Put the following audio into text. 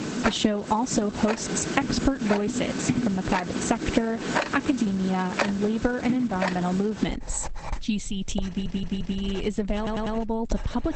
The show also hosts expert voices from the private sector, academia, and labor and environmental movements. GCTV is available to